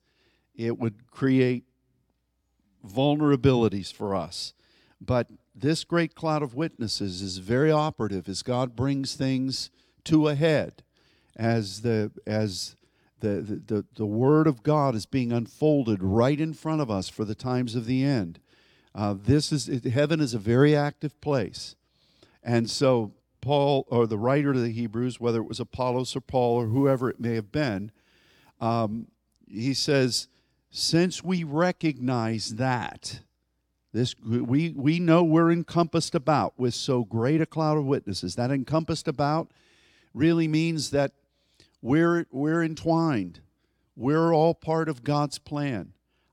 it would create vulnerabilities for us. But this great cloud of witnesses is very operative as God brings things to a head, as the, as the, the, the, the Word of God is being unfolded right in front of us for the times of the end. Uh, this is it, heaven is a very active place, and so Paul or the writer of the Hebrews, whether it was Apollos or Paul or whoever it may have been, um, he says, since we recognize that this we we know we're encompassed about with so great a cloud of witnesses. That encompassed about really means that we're we're entwined, we're all part of God's plan.